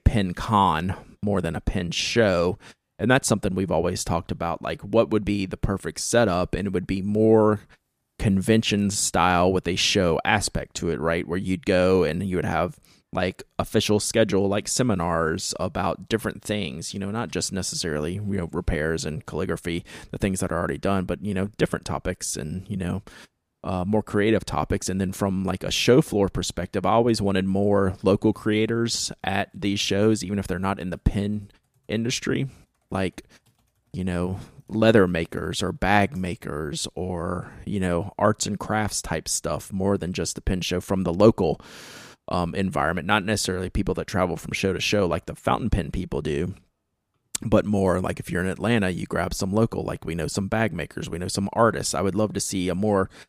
pin con more than a pin show. And that's something we've always talked about. Like, what would be the perfect setup? And it would be more convention style with a show aspect to it, right? Where you'd go and you would have like official schedule, like seminars about different things. You know, not just necessarily you know repairs and calligraphy, the things that are already done, but you know, different topics and you know uh, more creative topics. And then from like a show floor perspective, I always wanted more local creators at these shows, even if they're not in the pen industry. Like, you know, leather makers or bag makers or, you know, arts and crafts type stuff, more than just the pin show from the local um, environment. Not necessarily people that travel from show to show, like the fountain pen people do, but more like if you're in Atlanta, you grab some local, like we know some bag makers, we know some artists. I would love to see a more